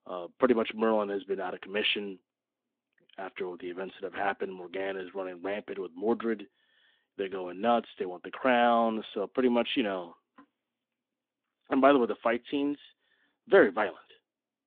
uh, pretty much Merlin has been out of commission. After all the events that have happened, Morgana is running rampant with Mordred. They're going nuts. They want the crown. So pretty much, you know. And by the way, the fight scenes very violent,